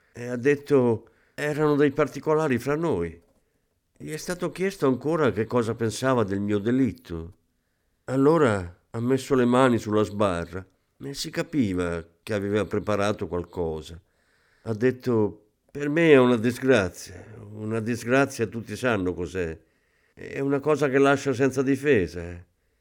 e ha detto erano dei particolari fra noi. Gli è stato chiesto ancora che cosa pensava del mio delitto. Allora ha messo le mani sulla sbarra. ma si capiva che aveva preparato qualcosa. Ha detto... Per me è una disgrazia, una disgrazia tutti sanno cos'è. È una cosa che lascia senza difesa. Eh?